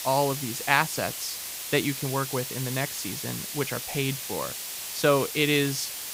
all of these assets that you can work with in the next season, which are paid for. So, it is